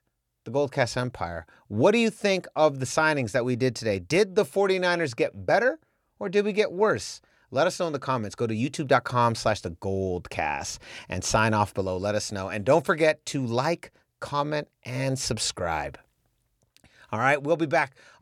the gold cast empire what do you think of the signings that we did today did the 49ers get better or did we get worse let us know in the comments go to youtube.com slash the gold and sign off below let us know and don't forget to like comment and subscribe all right we'll be back